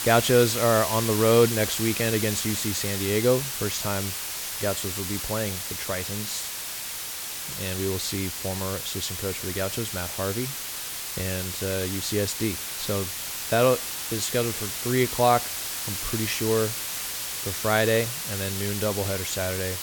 Gauchos are on the road next weekend against UC San Diego. First time Gauchos will be playing the Tritons, and we will see former assistant coach for the Gauchos, Matt Harvey, and uh, UCSD. So that is scheduled for three o'clock. I'm pretty sure. For Friday and then noon doubleheader Saturday,